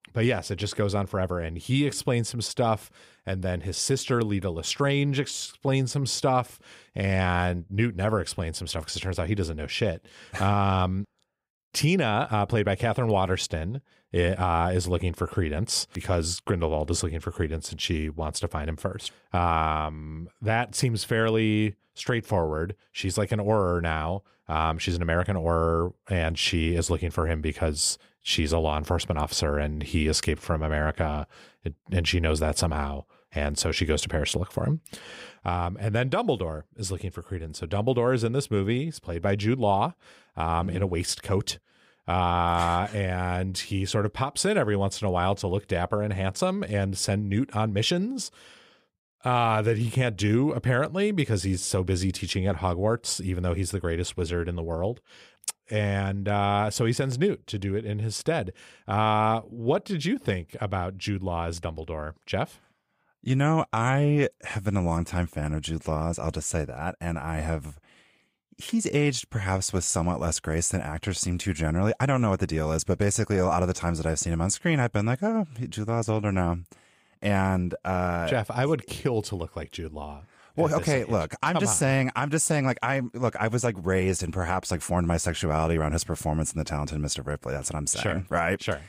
but yes, it just goes on forever. And he explains some stuff. And then his sister, Lita Lestrange, explains some stuff. And Newt never explains some stuff because it turns out he doesn't know shit. Um, Tina, uh, played by Catherine Waterston, uh, is looking for credence because Grindelwald is looking for credence and she wants to find him first. Um, that seems fairly straightforward. She's like an auror now. Um, she's an American auror and she is looking for him because she's a law enforcement officer and he escaped from America and she knows that somehow. And so she goes to Paris to look for him, um, and then Dumbledore is looking for Credence. So Dumbledore is in this movie. He's played by Jude Law um, mm-hmm. in a waistcoat, uh, and he sort of pops in every once in a while to look dapper and handsome and send Newt on missions uh, that he can't do apparently because he's so busy teaching at Hogwarts, even though he's the greatest wizard in the world. And uh, so he sends Newt to do it in his stead. Uh, what did you think about Jude Law as Dumbledore, Jeff? You know, I have been a long time fan of Jude Laws. I'll just say that. And I have, he's aged perhaps with somewhat less grace than actors seem to generally. I don't know what the deal is, but basically a lot of the times that I've seen him on screen, I've been like, Oh, Jude Laws older now. And, uh, Jeff, I would kill to look like Jude Law. Well, okay. Look, I'm Come just on. saying, I'm just saying, like, I look, I was like raised and perhaps like formed my sexuality around his performance in the talented Mr. Ripley. That's what I'm saying. Sure. Right. Sure.